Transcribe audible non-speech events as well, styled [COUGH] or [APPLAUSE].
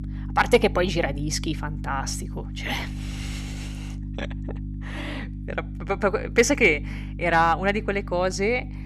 A parte che poi gira dischi, fantastico. Cioè. [RIDE] era, penso che era una di quelle cose.